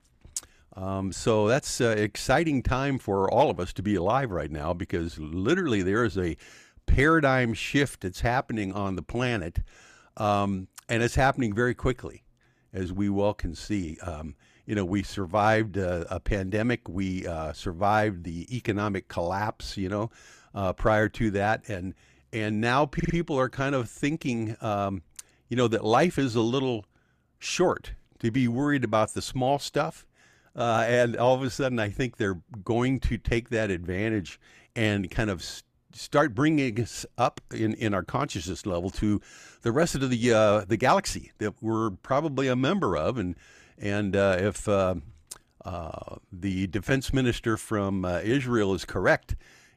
Um, so that's an uh, exciting time for all of us to be alive right now because literally there is a paradigm shift that's happening on the planet. Um, and it's happening very quickly, as we well can see. Um, you know, we survived a, a pandemic, we uh, survived the economic collapse, you know. Uh, prior to that and and now people are kind of thinking um, you know that life is a little short, to be worried about the small stuff. Uh, and all of a sudden, I think they're going to take that advantage and kind of st- start bringing us up in, in our consciousness level to the rest of the uh, the galaxy that we're probably a member of. and and uh, if uh, uh, the defense minister from uh, Israel is correct,